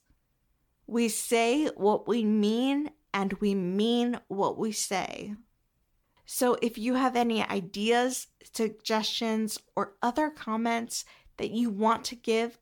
We say what we mean and we mean what we say. So if you have any ideas, suggestions, or other comments that you want to give